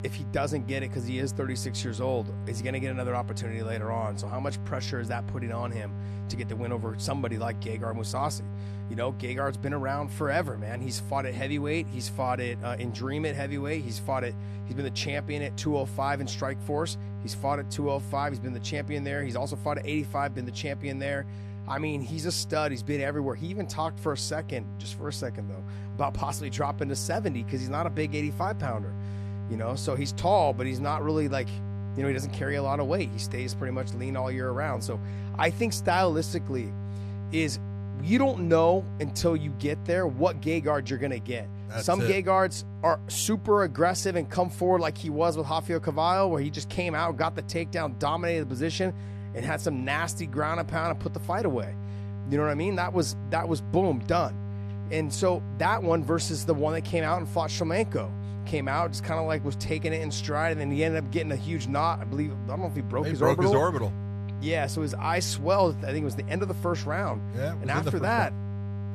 if he doesn't get it cuz he is 36 years old he's going to get another opportunity later on so how much pressure is that putting on him to get the win over somebody like Gegard Musasi? you know Gegard's been around forever man he's fought at heavyweight he's fought it uh, in dream at heavyweight he's fought it he's been the champion at 205 in strike force he's fought at 205 he's been the champion there he's also fought at 85 been the champion there i mean he's a stud he's been everywhere he even talked for a second just for a second though about possibly dropping to 70 cuz he's not a big 85 pounder you know, so he's tall, but he's not really like, you know, he doesn't carry a lot of weight. He stays pretty much lean all year around. So I think stylistically, is you don't know until you get there what gay guards you're gonna get. That's some it. gay guards are super aggressive and come forward like he was with Jafio Cavallo where he just came out, got the takedown, dominated the position, and had some nasty ground and pound and put the fight away. You know what I mean? That was that was boom done. And so that one versus the one that came out and fought Shomenko came out just kind of like was taking it in stride, and then he ended up getting a huge knot. I believe I don't know if he broke he his broke orbital. his orbital. Yeah, so his eye swelled. I think it was the end of the first round. Yeah. And after that,